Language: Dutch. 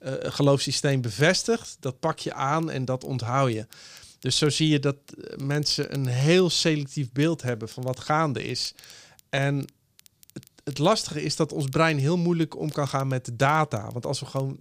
uh, geloofssysteem bevestigt, dat pak je aan en dat onthoud je. Dus zo zie je dat mensen een heel selectief beeld hebben van wat gaande is. En het, het lastige is dat ons brein heel moeilijk om kan gaan met de data. Want als we gewoon